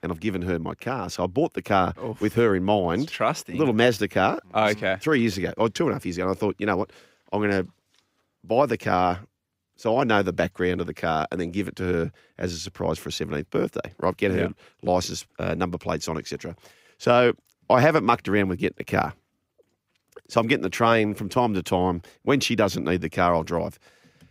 and i've given her my car so i bought the car Oof. with her in mind trusty little mazda car oh, okay three years ago or two and a half years ago and i thought you know what i'm going to buy the car so i know the background of the car and then give it to her as a surprise for her 17th birthday Right, get her yeah. license uh, number plates on etc so i haven't mucked around with getting the car so i'm getting the train from time to time when she doesn't need the car i'll drive